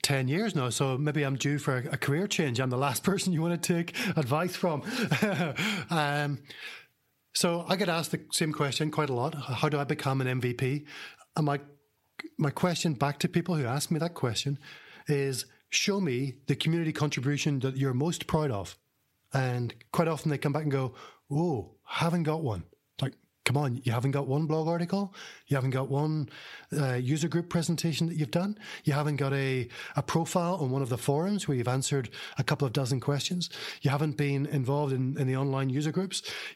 ten years now, so maybe I'm due for a career change. I'm the last person you want to take advice from. um, so I get asked the same question quite a lot: How do I become an MVP? And my my question back to people who ask me that question is: Show me the community contribution that you're most proud of. And quite often they come back and go. Oh, haven't got one. Like, come on. You haven't got one blog article. You haven't got one uh, user group presentation that you've done. You haven't got a, a profile on one of the forums where you've answered a couple of dozen questions. You haven't been involved in, in the online user groups.